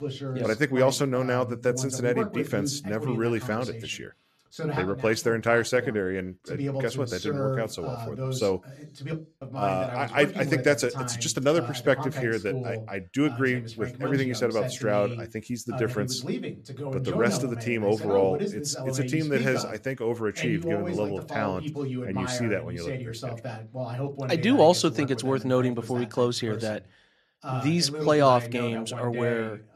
yep. but i think we also know now that that cincinnati defense never really found it this year they replaced their entire secondary, and guess what? That didn't work out so well for them. So, uh, I I think that's a it's just another perspective here that I I do agree with everything you said about Stroud. I think he's the difference, but the rest of the team overall, it's it's a team that has I think overachieved given the level of talent, and you see that when you look at their schedule. I do also think it's worth noting before we close here that these playoff games are where,